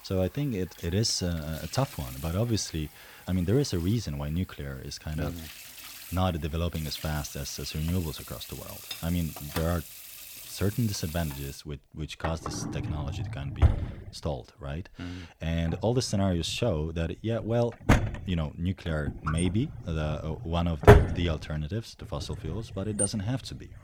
So I think it it is a, a tough one but obviously I mean there is a reason why nuclear is kind mm-hmm. of... Not developing as fast as, as renewables across the world. I mean, there are certain disadvantages with, which cause this technology to kind of be stalled, right? Mm-hmm. And all the scenarios show that, yeah, well, you know, nuclear may be the, uh, one of the, the alternatives to fossil fuels, but it doesn't have to be,